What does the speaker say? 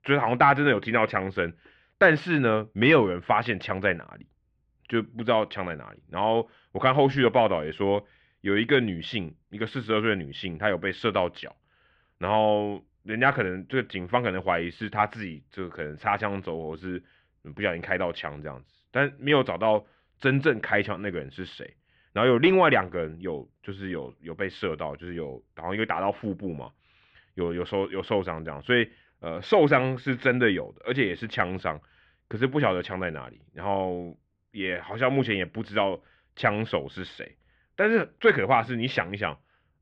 就好像大家真的有听到枪声，但是呢，没有人发现枪在哪里，就不知道枪在哪里。然后我看后续的报道也说，有一个女性，一个四十二岁的女性，她有被射到脚，然后。人家可能这个警方可能怀疑是他自己，就可能擦枪走火，是不小心开到枪这样子，但没有找到真正开枪那个人是谁。然后有另外两个人有就是有有被射到，就是有然后又打到腹部嘛，有有受有受伤这样，所以呃受伤是真的有的，而且也是枪伤，可是不晓得枪在哪里，然后也好像目前也不知道枪手是谁。但是最可怕的是你想一想